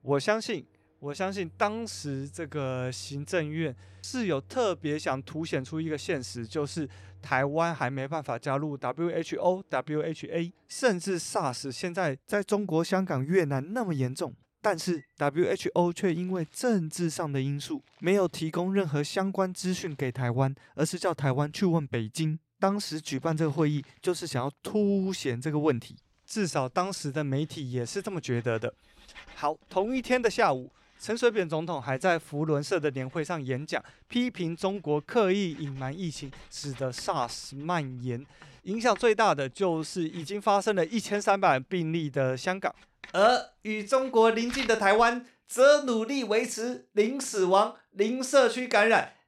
我相信。我相信当时这个行政院是有特别想凸显出一个现实，就是台湾还没办法加入 WHO WHA、WHA，甚至 SARS 现在在中国、香港、越南那么严重，但是 WHO 却因为政治上的因素，没有提供任何相关资讯给台湾，而是叫台湾去问北京。当时举办这个会议，就是想要凸显这个问题，至少当时的媒体也是这么觉得的。好，同一天的下午。陈水扁总统还在福伦社的年会上演讲，批评中国刻意隐瞒疫情，使得 SARS 蔓延。影响最大的就是已经发生了一千三百病例的香港，而与中国邻近的台湾，则努力维持零死亡、零社区感染